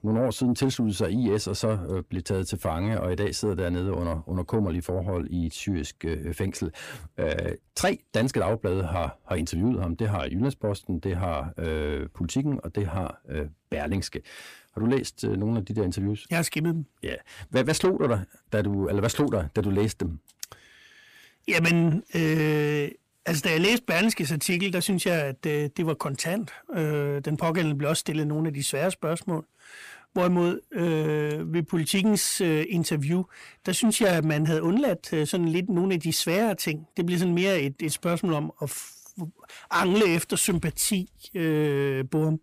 nogle år siden tilsluttede sig IS og så øh, blev taget til fange, og i dag sidder dernede under, under kummerlige forhold i et syrisk øh, fængsel. Æh, tre danske dagblade har, har interviewet ham. Det har Jyllandsposten, det har øh, Politikken, Politiken og det har øh, Berlingske. Har du læst øh, nogle af de der interviews? Jeg har dem. Hvad, hvad da du, eller hvad slog dig, da du læste dem? Jamen, Altså, da jeg læste Berlingskes artikel, der synes jeg, at det var kontant. Den pågældende blev også stillet nogle af de svære spørgsmål. Hvorimod ved politikens interview, der synes jeg, at man havde undladt sådan lidt nogle af de svære ting. Det blev sådan mere et spørgsmål om at f- angle efter sympati på øh,